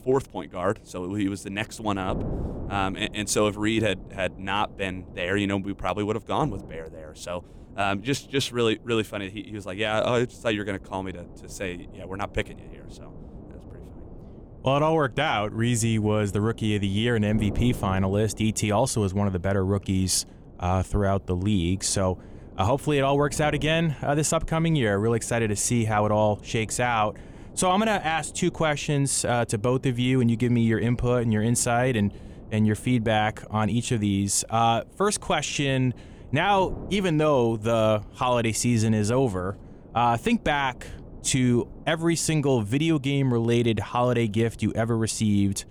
fourth point guard. So he was the next one up. Um, and, and so if Reed had, had not been there, you know, we probably would have gone with Bear there. So um, just just really, really funny. He, he was like, yeah, oh, I just thought you were going to call me to, to say, yeah, we're not picking you here. So that was pretty funny. Well, it all worked out. Reezy was the rookie of the year and MVP finalist. ET also was one of the better rookies uh, throughout the league. So. Uh, hopefully, it all works out again uh, this upcoming year. Really excited to see how it all shakes out. So, I'm gonna ask two questions uh, to both of you, and you give me your input and your insight and and your feedback on each of these. Uh, first question: Now, even though the holiday season is over, uh, think back to every single video game related holiday gift you ever received,